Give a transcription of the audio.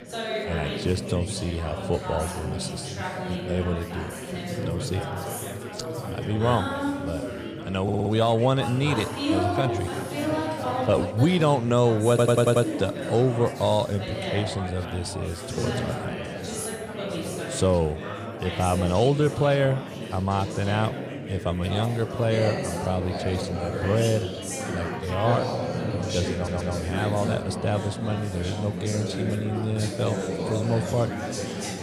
And I just don't see how football is going to be able to do it. Don't see it. I might be wrong, but I know we all want it and need it as a country. But we don't know what the overall implications of this is towards our health. So, if I'm an older player, I'm opting out. If I'm a younger player, I'm probably chasing that bread like they are because they don't have all that established money. There is no guarantee money in the NFL for the most part.